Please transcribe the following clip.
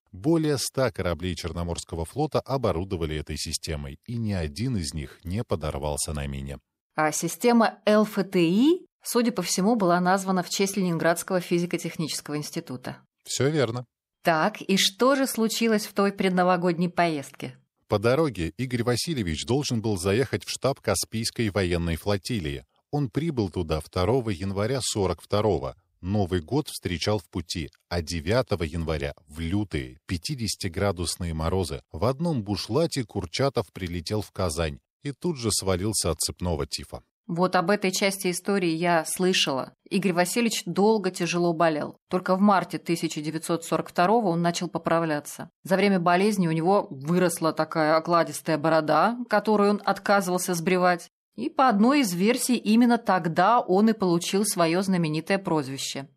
Более ста кораблей Черноморского флота оборудовали этой системой. И ни один из них не подорвался на мине. А система ЛФТИ, судя по всему, была названа в честь Ленинградского физико-технического института. Все верно. Так, и что же случилось в той предновогодней поездке? По дороге Игорь Васильевич должен был заехать в штаб Каспийской военной флотилии. Он прибыл туда 2 января 1942 года. Новый год встречал в пути, а 9 января в лютые 50-градусные морозы в одном бушлате Курчатов прилетел в Казань и тут же свалился от цепного тифа. Вот об этой части истории я слышала. Игорь Васильевич долго тяжело болел. Только в марте 1942 он начал поправляться. За время болезни у него выросла такая окладистая борода, которую он отказывался сбривать. И по одной из версий, именно тогда он и получил свое знаменитое прозвище